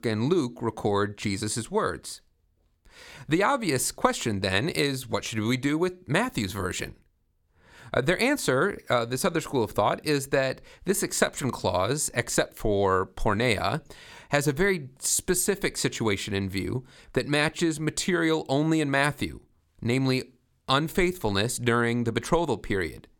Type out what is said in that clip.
and Luke record Jesus' words. The obvious question, then, is what should we do with Matthew's version? Uh, their answer, uh, this other school of thought, is that this exception clause, except for pornea, has a very specific situation in view that matches material only in Matthew, namely unfaithfulness during the betrothal period.